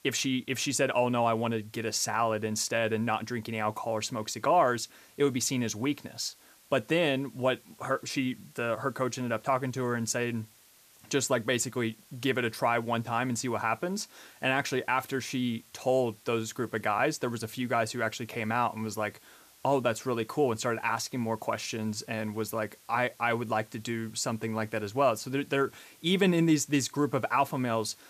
if she if she said oh no I want to get a salad instead and not drink any alcohol or smoke cigars it would be seen as weakness but then what her she the her coach ended up talking to her and saying just like basically give it a try one time and see what happens and actually after she told those group of guys there was a few guys who actually came out and was like, Oh, that's really cool! And started asking more questions, and was like, "I, I would like to do something like that as well." So they're, they're even in these these group of alpha males.